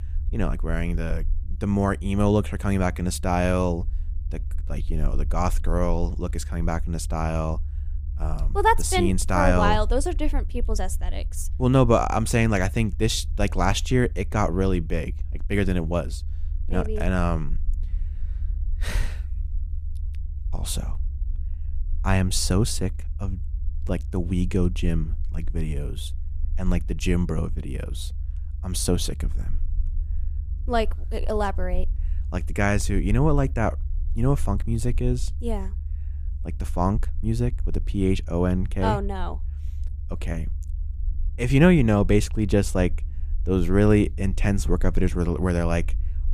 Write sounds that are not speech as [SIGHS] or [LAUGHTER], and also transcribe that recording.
you know, like wearing the the more emo looks are coming back in the style like you know the goth girl look is coming back in um, well, the style well the scene style while those are different people's aesthetics well no but i'm saying like i think this like last year it got really big like bigger than it was you Maybe. Know? and um. [SIGHS] also i am so sick of like the we go gym like videos and like the gym bro videos i'm so sick of them like elaborate. Like the guys who, you know what, like that. You know what funk music is. Yeah. Like the funk music with the P H O N K. Oh no. Okay. If you know, you know. Basically, just like those really intense workout videos where, where they're like,